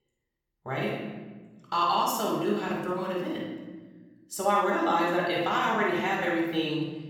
right? I also knew how to throw an event. So I realized that if I already have everything